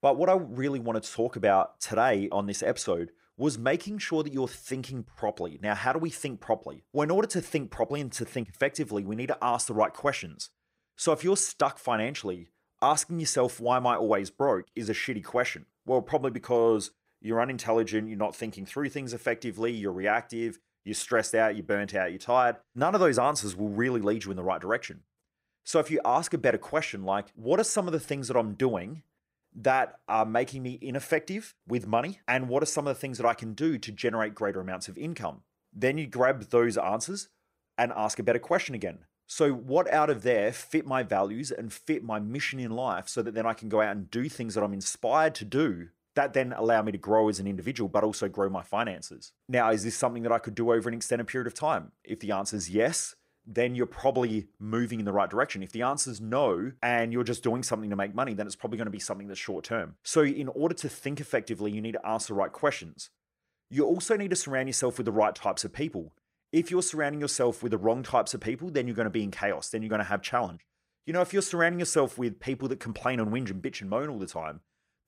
But what I really want to talk about today on this episode. Was making sure that you're thinking properly. Now, how do we think properly? Well, in order to think properly and to think effectively, we need to ask the right questions. So, if you're stuck financially, asking yourself, Why am I always broke? is a shitty question. Well, probably because you're unintelligent, you're not thinking through things effectively, you're reactive, you're stressed out, you're burnt out, you're tired. None of those answers will really lead you in the right direction. So, if you ask a better question, like, What are some of the things that I'm doing? That are making me ineffective with money? And what are some of the things that I can do to generate greater amounts of income? Then you grab those answers and ask a better question again. So, what out of there fit my values and fit my mission in life so that then I can go out and do things that I'm inspired to do that then allow me to grow as an individual, but also grow my finances? Now, is this something that I could do over an extended period of time? If the answer is yes, then you're probably moving in the right direction. If the answer is no and you're just doing something to make money, then it's probably going to be something that's short term. So, in order to think effectively, you need to ask the right questions. You also need to surround yourself with the right types of people. If you're surrounding yourself with the wrong types of people, then you're going to be in chaos, then you're going to have challenge. You know, if you're surrounding yourself with people that complain and whinge and bitch and moan all the time,